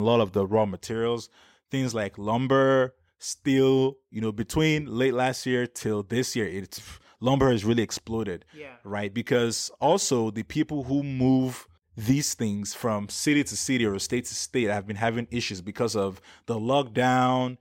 lot of the raw materials, things like lumber, steel, you know, between late last year till this year, it's lumber has really exploded, yeah. right? Because also the people who move these things from city to city or state to state have been having issues because of the lockdown.